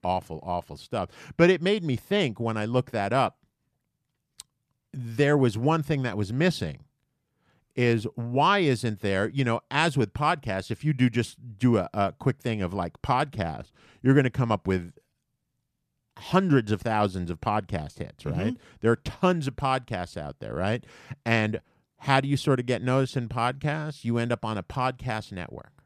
awful awful stuff. But it made me think when I looked that up. There was one thing that was missing, is why isn't there? You know, as with podcasts, if you do just do a, a quick thing of like podcast, you're going to come up with. Hundreds of thousands of podcast hits, right? Mm-hmm. There are tons of podcasts out there, right? And how do you sort of get noticed in podcasts? You end up on a podcast network,